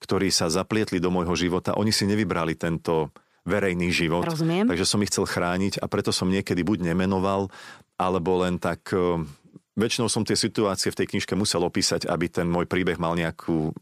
ktorí sa zaplietli do môjho života, oni si nevybrali tento verejný život. Rozumiem. Takže som ich chcel chrániť a preto som niekedy buď nemenoval, alebo len tak... Väčšinou som tie situácie v tej knižke musel opísať, aby ten môj príbeh mal nejakú,